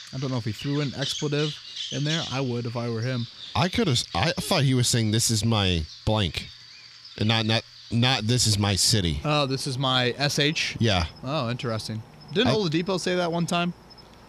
i don't know if he threw an expletive in there i would if i were him i could have i thought he was saying this is my blank and not not not this is my city oh uh, this is my sh yeah oh interesting didn't all the depot say that one time